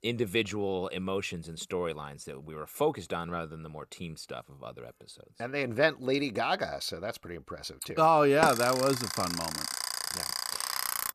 individual emotions and storylines that we were focused on rather than the more team stuff of other episodes and they invent lady gaga so that's pretty impressive too oh yeah that was a fun moment yeah